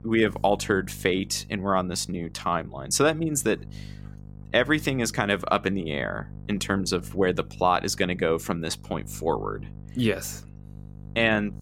We have altered fate, and we're on this new timeline. So that means that everything is kind of up in the air in terms of where the plot is going to go from this point forward. Yes, and